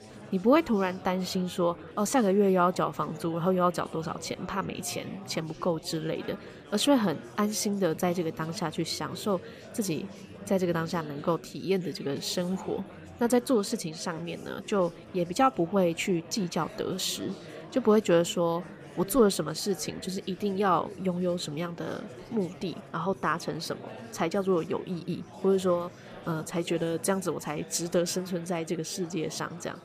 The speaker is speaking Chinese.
，你不会突然担心说：“哦，下个月又要缴房租，然后又要缴多少钱，怕没钱、钱不够之类的。”而是会很安心的在这个当下去享受自己在这个当下能够体验的这个生活。那在做事情上面呢，就也比较不会去计较得失，就不会觉得说我做了什么事情，就是一定要拥有什么样的目的，然后达成什么。才叫做有意义，或者说，呃，才觉得这样子我才值得生存在这个世界上。这样